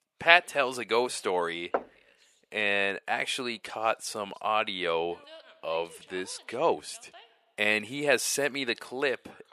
Pat tells a ghost story and actually caught some audio of this ghost. And he has sent me the clip,